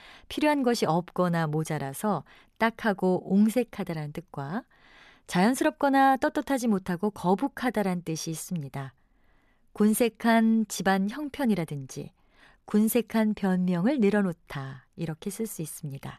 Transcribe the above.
필요한 것이 없거나 모자라서 딱하고 옹색하다라는 뜻과 자연스럽거나 떳떳하지 못하고 거북하다라는 뜻이 있습니다. 군색한 집안 형편이라든지 군색한 변명을 늘어놓다 이렇게 쓸수 있습니다.